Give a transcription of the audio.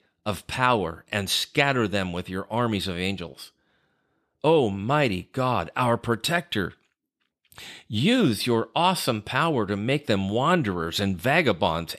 of power and scatter them with your armies of angels. O oh, mighty God, our protector use your awesome power to make them wanderers and vagabonds